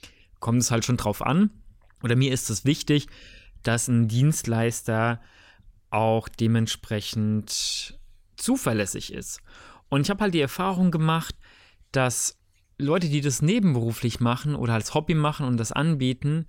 kommt es halt schon drauf an oder mir ist es das wichtig, dass ein Dienstleister auch dementsprechend zuverlässig ist. Und ich habe halt die Erfahrung gemacht, dass Leute, die das nebenberuflich machen oder als Hobby machen und das anbieten,